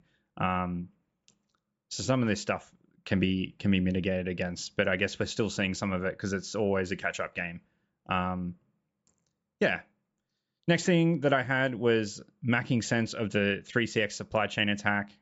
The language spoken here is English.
um, so some of this stuff can be can be mitigated against but i guess we're still seeing some of it because it's always a catch-up game um, yeah next thing that i had was macking sense of the 3cx supply chain attack